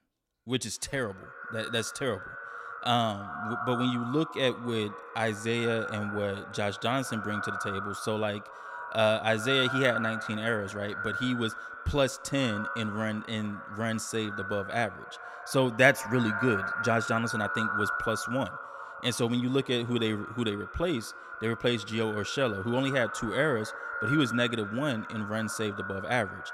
which is terrible. That, that's terrible. Um but when you look at what Isaiah and what Josh Johnson bring to the table, so like uh, Isaiah he had 19 errors, right? But he was plus 10 in run in run saved above average. So that's really good. Josh Johnson I think was plus 1. And so when you look at who they who they replaced, they replaced Gio Urshela, who only had two errors, but he was negative 1 in run saved above average.